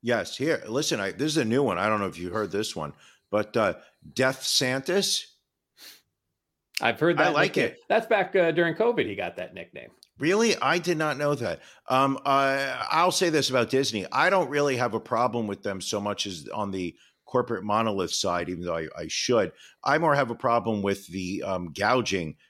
Yes, here. Listen, I this is a new one. I don't know if you heard this one, but uh Death Santis. I've heard that I like nickname. it. That's back uh, during COVID, he got that nickname. Really, I did not know that. Um, uh, I'll say this about Disney: I don't really have a problem with them so much as on the corporate monolith side. Even though I, I should, I more have a problem with the um, gouging